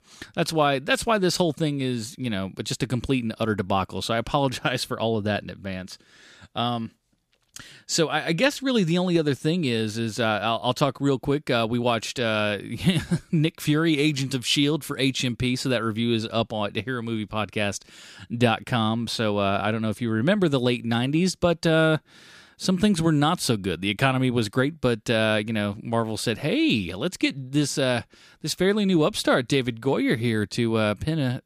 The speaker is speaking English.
that's why that's why this whole thing is you know, but just a complete and utter debacle. So I apologize for all of that in advance. Um, so I, I guess really the only other thing is is uh, I'll, I'll talk real quick. Uh, we watched uh, Nick Fury, Agent of Shield for HMP, so that review is up on the Hero movie So uh, I don't know if you remember the late nineties, but uh, some things were not so good. The economy was great, but uh, you know Marvel said, "Hey, let's get this uh, this fairly new upstart David Goyer here to uh, pen a,